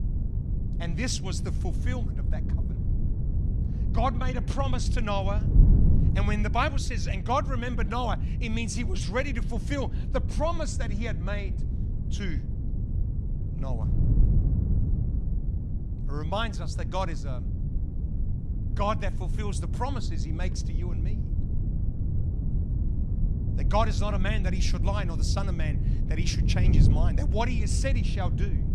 and this was the fulfillment of that covenant god made a promise to noah and when the bible says and god remembered noah it means he was ready to fulfill the promise that he had made to noah it reminds us that god is a god that fulfills the promises he makes to you and me that god is not a man that he should lie nor the son of man that he should change his mind that what he has said he shall do